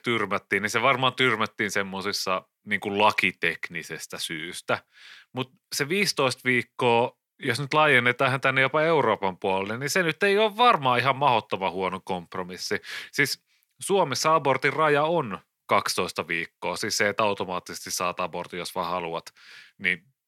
tyrmättiin, niin se varmaan tyrmättiin semmoisissa niin lakiteknisestä syystä, mutta se 15 viikkoa, jos nyt laajennetaan tänne jopa Euroopan puolelle, niin se nyt ei ole varmaan ihan mahottava huono kompromissi. Siis Suomessa abortin raja on 12 viikkoa, siis se, että automaattisesti saat abortin, jos vaan haluat, niin